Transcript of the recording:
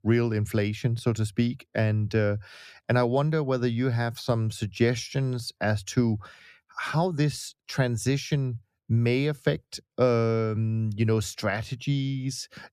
real inflation, so to speak and uh, and I wonder whether you have some suggestions as to how this transition may affect um you know strategies,